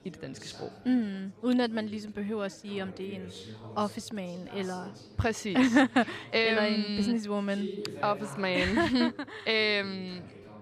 i det danske sprog. Mm, uden at man ligesom behøver at sige, om det er en office man, eller, Præcis. eller um, en businesswoman. Office man. øhm,